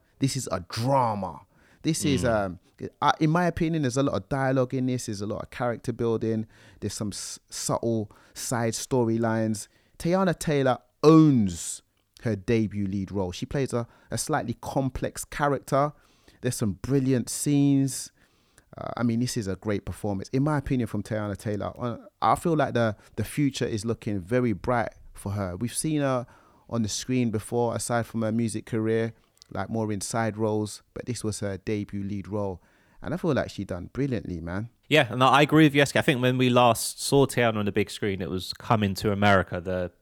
This is a drama this mm. is um, in my opinion there's a lot of dialogue in this there's a lot of character building there's some s- subtle side storylines tayana taylor owns her debut lead role she plays a, a slightly complex character there's some brilliant scenes uh, i mean this is a great performance in my opinion from tayana taylor i feel like the the future is looking very bright for her we've seen her on the screen before aside from her music career like more inside roles, but this was her debut lead role. And I feel like she done brilliantly, man. Yeah, and no, I agree with you. S-K. I think when we last saw Tiana on the big screen, it was Coming to America, the